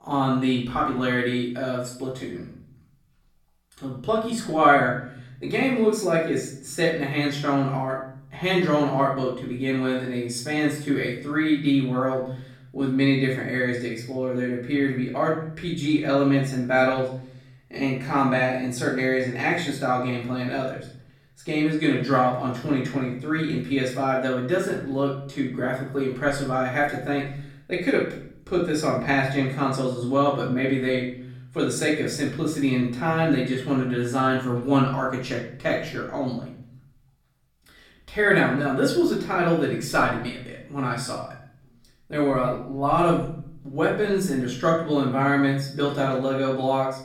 on the popularity of Splatoon. The Plucky Squire, the game looks like it's set in a hand art hand drawn art book to begin with, and it expands to a 3D world with many different areas to explore. there appear to be RPG elements and battles. And combat in certain areas, and action style gameplay in others. This game is going to drop on 2023 in PS5, though it doesn't look too graphically impressive. I have to think they could have put this on past gen consoles as well, but maybe they, for the sake of simplicity and time, they just wanted to design for one architect texture only. Tear down. Now this was a title that excited me a bit when I saw it. There were a lot of weapons and destructible environments built out of Lego blocks